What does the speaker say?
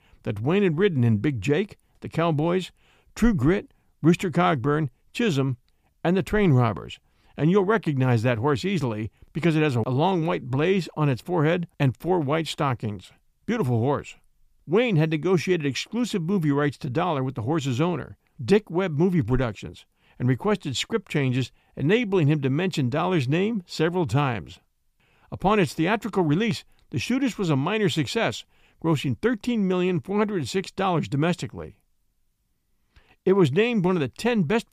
that Wayne had ridden in Big Jake, The Cowboys, True Grit, Rooster Cogburn, Chisholm, and The Train Robbers. And you'll recognize that horse easily because it has a long white blaze on its forehead and four white stockings. Beautiful horse. Wayne had negotiated exclusive movie rights to Dollar with the horse's owner, Dick Webb Movie Productions, and requested script changes. Enabling him to mention Dollar's name several times, upon its theatrical release, The Shootist was a minor success, grossing thirteen million four hundred six dollars domestically. It was named one of the ten best